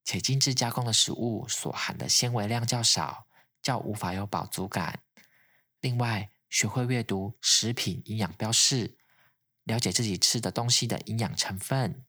且精致加工的食物所含的纤维量较少，较无法有饱足感。另外，学会阅读食品营养标示，了解自己吃的东西的营养成分